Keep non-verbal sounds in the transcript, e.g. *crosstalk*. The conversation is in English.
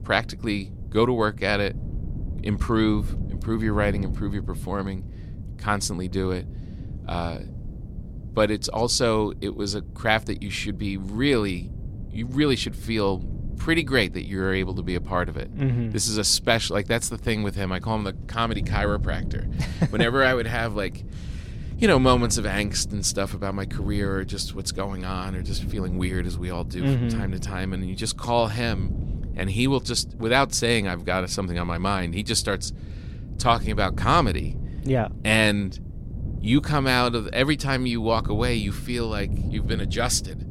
practically, go to work at it, improve improve your writing, improve your performing, constantly do it. Uh, but it's also it was a craft that you should be really you really should feel. Pretty great that you're able to be a part of it. Mm-hmm. This is a special, like, that's the thing with him. I call him the comedy chiropractor. *laughs* Whenever I would have, like, you know, moments of angst and stuff about my career or just what's going on or just feeling weird, as we all do mm-hmm. from time to time, and you just call him and he will just, without saying I've got something on my mind, he just starts talking about comedy. Yeah. And you come out of every time you walk away, you feel like you've been adjusted.